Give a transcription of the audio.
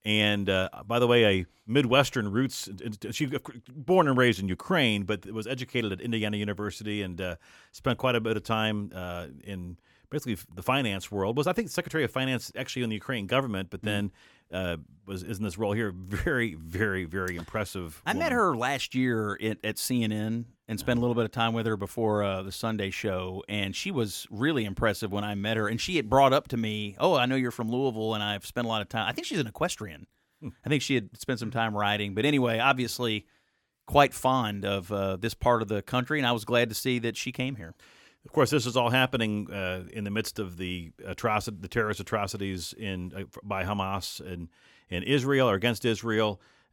And uh, by the way, a Midwestern roots. She was born and raised in Ukraine, but was educated at Indiana University and uh, spent quite a bit of time uh, in basically the finance world. Was, I think, Secretary of Finance actually in the Ukrainian government, but mm-hmm. then. Uh, Isn't this role here very, very, very impressive? I woman. met her last year it, at CNN and spent oh, a little bit of time with her before uh, the Sunday show. And she was really impressive when I met her. And she had brought up to me, Oh, I know you're from Louisville and I've spent a lot of time. I think she's an equestrian. Hmm. I think she had spent some time riding. But anyway, obviously quite fond of uh, this part of the country. And I was glad to see that she came here. Of course, this is all happening uh, in the midst of the atroc- the terrorist atrocities in uh, f- by Hamas and in Israel or against Israel